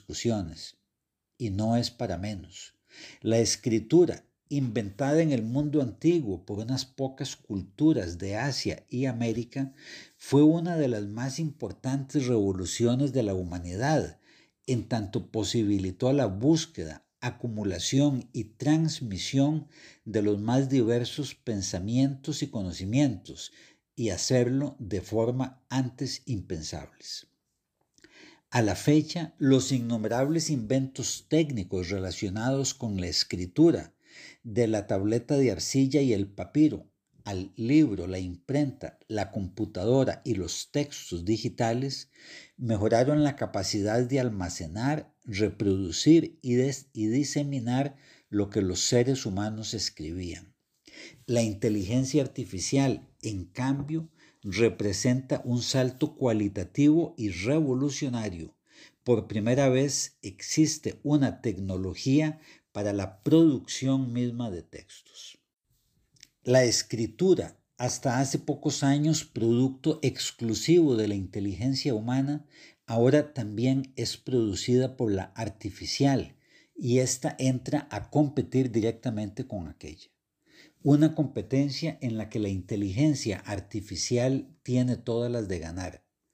y no es para menos. La escritura inventada en el mundo antiguo por unas pocas culturas de Asia y América, fue una de las más importantes revoluciones de la humanidad, en tanto posibilitó la búsqueda, acumulación y transmisión de los más diversos pensamientos y conocimientos, y hacerlo de forma antes impensable. A la fecha, los innumerables inventos técnicos relacionados con la escritura, de la tableta de arcilla y el papiro al libro, la imprenta, la computadora y los textos digitales, mejoraron la capacidad de almacenar, reproducir y, des- y diseminar lo que los seres humanos escribían. La inteligencia artificial, en cambio, representa un salto cualitativo y revolucionario. Por primera vez existe una tecnología para la producción misma de textos. La escritura, hasta hace pocos años producto exclusivo de la inteligencia humana, ahora también es producida por la artificial y ésta entra a competir directamente con aquella. Una competencia en la que la inteligencia artificial tiene todas las de ganar.